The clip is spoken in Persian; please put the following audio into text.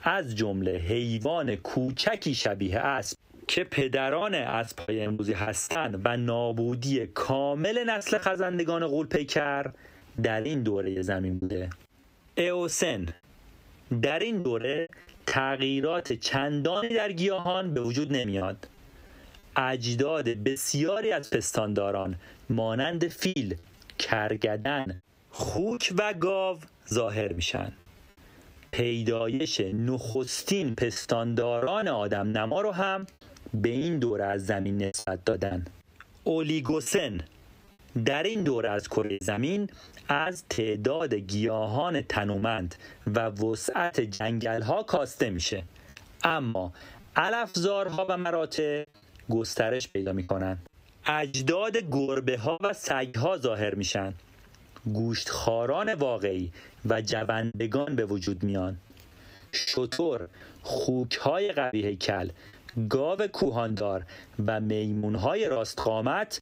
از جمله حیوان کوچکی شبیه اسب که پدران از پای امروزی هستند و نابودی کامل نسل خزندگان غول در این دوره زمین بوده اوسن در این دوره تغییرات چندانی در گیاهان به وجود نمیاد اجداد بسیاری از پستانداران مانند فیل، کرگدن، خوک و گاو ظاهر میشن پیدایش نخستین پستانداران آدم نما رو هم به این دوره از زمین نسبت دادن اولیگوسن در این دوره از کره زمین از تعداد گیاهان تنومند و وسعت جنگل ها کاسته میشه اما الفزارها و مراتع گسترش پیدا میکنن اجداد گربه ها و سگ ها ظاهر میشن گوشت خاران واقعی و جوندگان به وجود میان شطور خوک های قوی هیکل گاو کوهاندار و میمونهای راستقامت